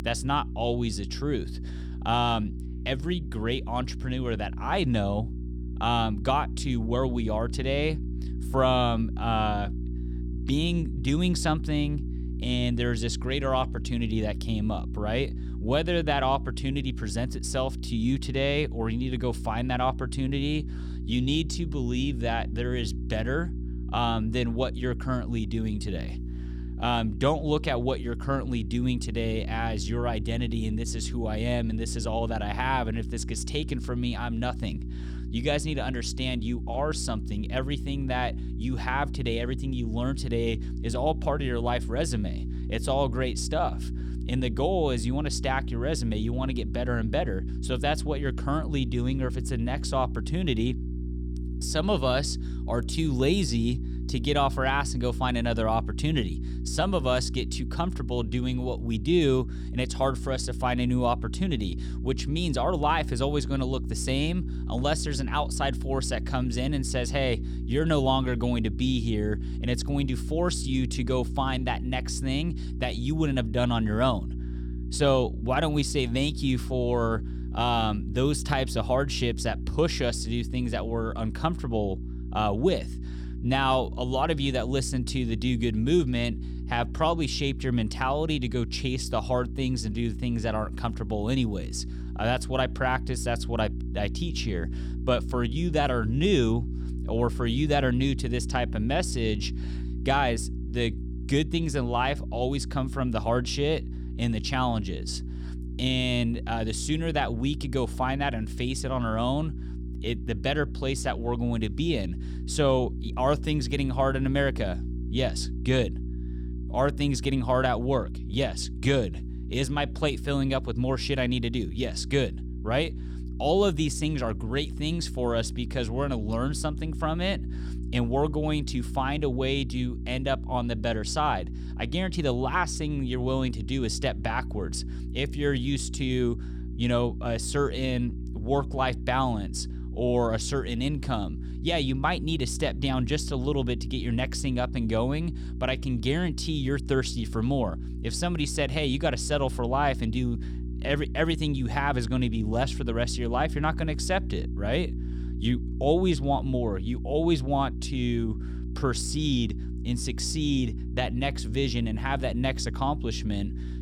that's not always the truth um, every great entrepreneur that i know um, got to where we are today from uh, being doing something and there's this greater opportunity that came up, right? Whether that opportunity presents itself to you today, or you need to go find that opportunity, you need to believe that there is better um, than what you're currently doing today. Um, don't look at what you're currently doing today as your identity and this is who I am and this is all that I have. And if this gets taken from me, I'm nothing. You guys need to understand you are something. Everything that you have today, everything you learn today is all part of your life resume. It's all great stuff. And the goal is you want to stack your resume. you want to get better and better. So if that's what you're currently doing or if it's a next opportunity, some of us are too lazy to get off our ass and go find another opportunity. Some of us get too comfortable doing what we do, and it's hard for us to find a new opportunity, which means our life is always going to look the same unless there's an outside force that comes in and says, Hey, you're no longer going to be here. And it's going to force you to go find that next thing that you wouldn't have done on your own so why don't we say thank you for um, those types of hardships that push us to do things that we're uncomfortable uh, with now a lot of you that listen to the do good movement have probably shaped your mentality to go chase the hard things and do the things that aren't comfortable anyways uh, that's what i practice that's what I, I teach here but for you that are new or for you that are new to this type of message guys the good things in life always come from the hard shit in the challenges and uh, the sooner that we could go find that and face it on our own it the better place that we're going to be in so are things getting hard in america yes good are things getting hard at work yes good is my plate filling up with more shit i need to do yes good right all of these things are great things for us because we're going to learn something from it and we're going to find a way to end up on the better side. I guarantee the last thing you're willing to do is step backwards. If you're used to, you know, a certain work-life balance or a certain income, yeah, you might need to step down just a little bit to get your next thing up and going, but I can guarantee you're thirsty for more. If somebody said, "Hey, you got to settle for life and do every everything you have is going to be less for the rest of your life." You're not going to accept it, right? You always want more. you always want to proceed and succeed that next vision and have that next accomplishment.